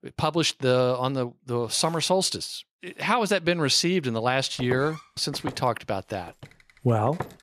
it published the, on the, the summer solstice. How has that been received in the last year since we talked about that? Well,